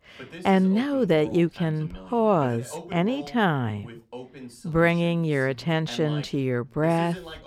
and know that you can pause any time bringing your attention to your breath